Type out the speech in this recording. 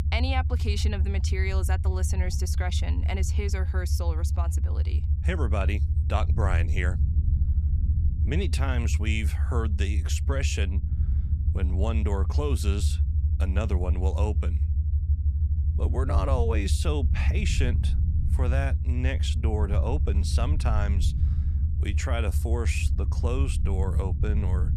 Any application of the material is at the listener's discretion and is his or her sole responsibility. Hey, everybody, Doc Bryan here. Many times we've heard the expression, when one door closes, another one will open. But we're not always so patient for that next door to open. Sometimes we try to force the closed door open or